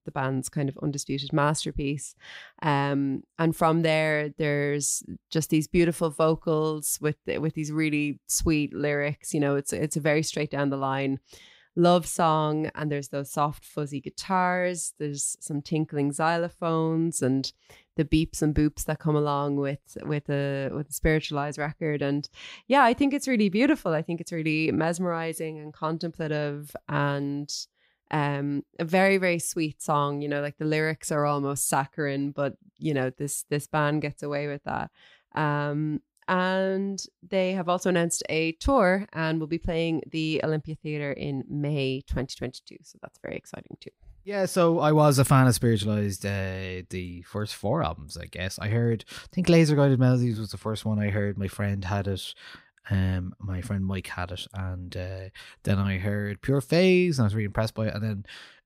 the band's kind of undisputed masterpiece. Um, and from there, there's just these beautiful vocals with with these really sweet lyrics. You know, it's it's a very straight down the line love song and there's those soft fuzzy guitars there's some tinkling xylophones and the beeps and boops that come along with with a with a spiritualized record and yeah i think it's really beautiful i think it's really mesmerizing and contemplative and um a very very sweet song you know like the lyrics are almost saccharine but you know this this band gets away with that um and they have also announced a tour and will be playing the olympia theater in may 2022 so that's very exciting too yeah so i was a fan of spiritualized uh, the first four albums i guess i heard i think laser guided melodies was the first one i heard my friend had it Um, my friend mike had it and uh, then i heard pure phase and i was really impressed by it and then